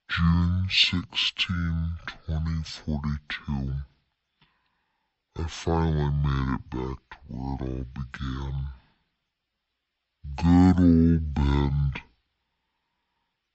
June 16, 2042. I finally made it back to where it all began. Good old bend.